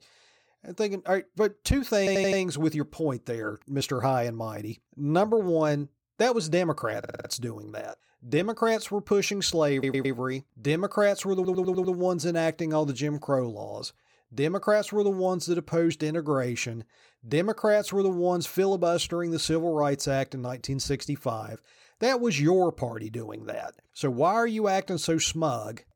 I'm thinking, right, but two things with your point there, Mr. High and Mighty. Number one, that was Democrats doing that. Democrats were pushing slavery. Democrats were the ones enacting all the Jim Crow laws. Democrats were the ones that opposed integration. Democrats were the ones filibustering the Civil Rights Act in 1965. That was your party doing that. So why are you acting so smug?